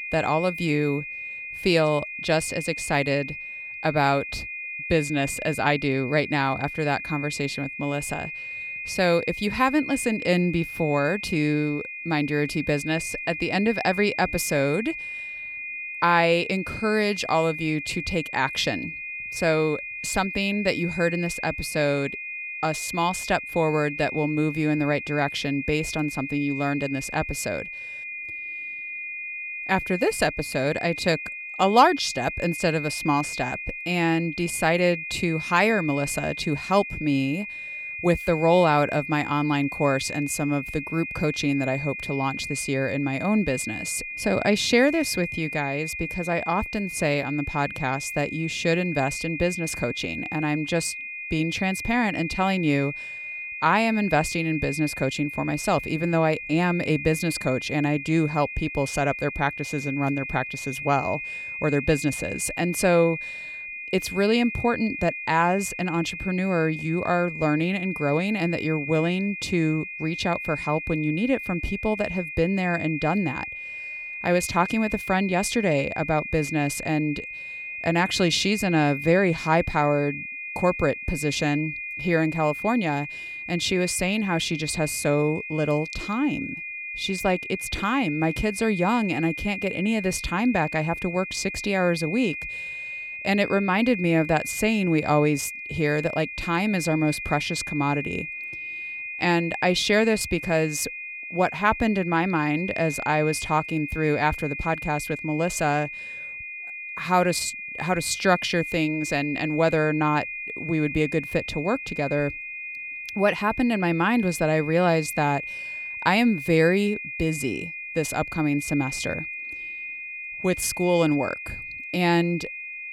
that all of you feel just as excited about business as I do right now after that conversation with Melissa. So, if you haven't listened in before to Mind Your OT Business, at the end of every episode, I encourage all of you to take action. So, something that you heard in this episode, a small step forward that will move you in the right direction based on something you learned in this episode. After this episode, I took a large step instead of a small step and decided to hire Melissa to help me with the rollout of my online course and some of the group coaching that I hope to launch this year in my own business. So I share this with you guys because I often say on the podcast that you should invest in business coaching. And I'm just being transparent and telling you i am investing in business coaching for myself even though i am a business coach and i do help people set up their practices and run their practices well or their businesses and so it's really important that as an entrepreneur you are learning and growing and that you're willing to reach out for help when you need it from people that have been there and done that i was talking with a friend yesterday about business and and actually she's in a very high powered corporate position here in California and she was saying how she just has so little time. She's like it's time. My kids are young and I can't get any of this time back. I have to work 60 hours a week. And it reminded me of that saying we always hear that like time is our most precious commodity. And I share this because what happened in my mind as I was talking through after the podcast with Melissa how to how to structure things and and whether or not we would be a good fit to work together. What happened in my mind was that I realized that I am very busy this upcoming semester with school and work. And